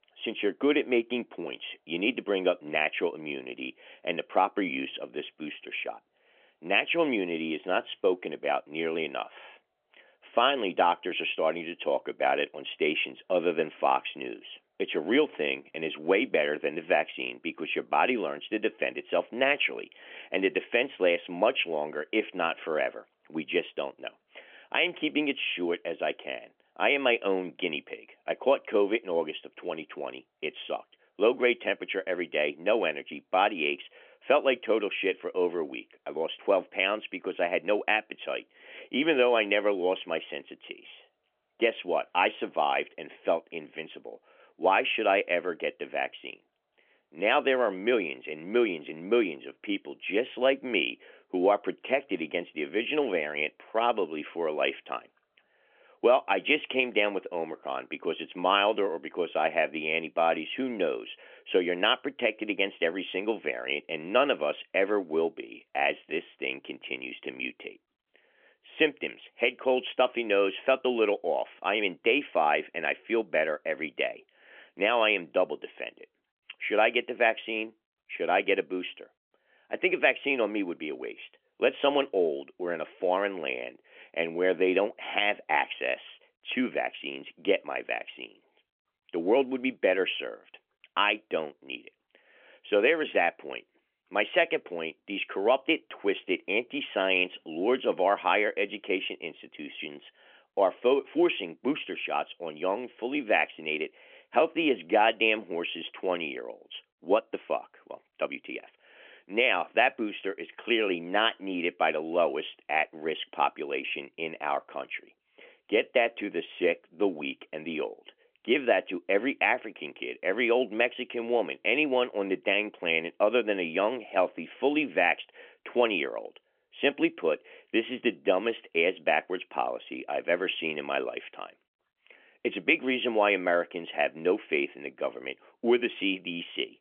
since you're good at making points, you need to bring up natural immunity and the proper use of this booster shot. Natural immunity is not spoken about nearly enough. Finally, doctors are starting to talk about it on stations other than Fox News. It's a real thing and is way better than the vaccine because your body learns to defend itself naturally, and the defense lasts much longer, if not forever. We just don't know. I am keeping it short as I can. I am my own guinea pig. I caught COVID in August of 2020. It sucked. Low grade temperature every day, no energy, body aches, felt like total shit for over a week. I lost 12 pounds because I had no appetite, even though I never lost my sense of taste. Guess what? I survived and felt invincible. Why should I ever get the vaccine? Now there are millions and millions and millions of people just like me who are protected against the original variant probably for a lifetime. Well, I just came down with Omicron because it's milder or because I have the antibodies. Who knows? So you're not protected against every single variant, and none of us ever will be as this thing continues to mutate. Symptoms Head cold, stuffy nose, felt a little off. I am in day five, and I feel better every day. Now I am double defended. Should I get the vaccine? Should I get a booster? I think a vaccine on me would be a waste. Let someone old or in a foreign land and where they don't have access to vaccines get my vaccine. The world would be better served. I don't need it. So there is that point. My second point these corrupted, twisted, anti science lords of our higher education institutions. Are fo- forcing booster shots on young, fully vaccinated, healthy as goddamn horses, 20 year olds. What the fuck? Well, WTF. Now, that booster is clearly not needed by the lowest at risk population in our country. Get that to the sick, the weak, and the old. Give that to every African kid, every old Mexican woman, anyone on the dang planet other than a young, healthy, fully vaxxed 20 year old. Simply put, this is the dumbest ass backwards policy I've ever seen in my lifetime. It's a big reason why Americans have no faith in the government or the CDC